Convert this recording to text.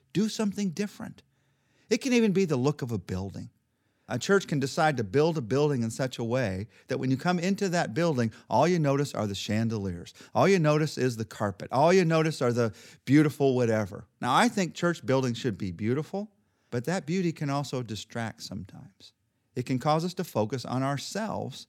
do something different. It can even be the look of a building. A church can decide to build a building in such a way that when you come into that building, all you notice are the chandeliers. All you notice is the carpet. All you notice are the beautiful whatever. Now, I think church buildings should be beautiful, but that beauty can also distract sometimes. It can cause us to focus on ourselves